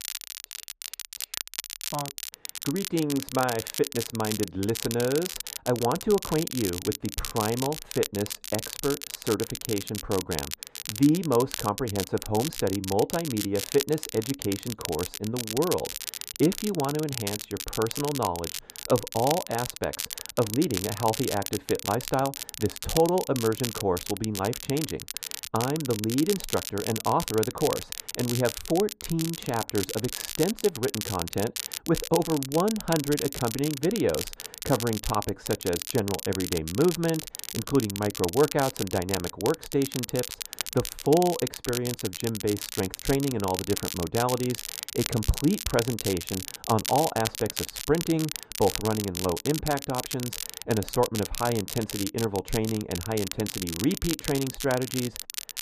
Bon. Greetings my fitness-minded listeners i want to acquaint you with the primal fitness expert certification program the most comprehensive home study multimedia fitness education course in the world if you want to enhance your personal knowledge of all aspects of leading a healthy active fit lifestyle this total immersion course will be life-changing i'm the lead instructor and author of the course and we have 14 chapters of extensive written content with Over 100 accompanying videos covering topics such as general everyday movement, including micro workouts and dynamic workstation tips, the full experience of gym based strength training and all the different modalities, a complete presentation on all aspects of sprinting, both running and low impact options, an assortment of high intensity interval training and high intensity repeat training strategies.